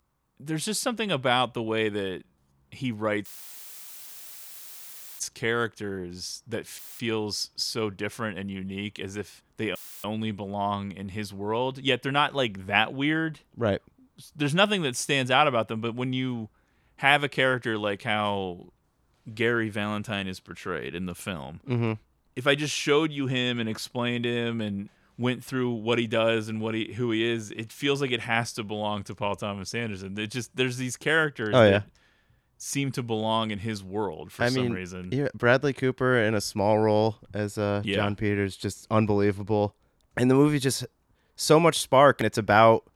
There's just something about the way that he writes characters that feels so different and unique as if they only belong in his world yet they're not like that weird right there's nothing that stands out about them but when you have a character like how Gary Valentine is portrayed in the film mm-hmm. if I just showed you him and explained him and went through what he does and what he who he is, it feels like it has to belong to Paul Thomas Sanderson it just there's these characters oh, that, yeah. Seem to belong in his world for I some mean, reason. Yeah, Bradley Cooper in a small role as uh, yeah. John Peters, just unbelievable. And the movie just so much spark, and it's about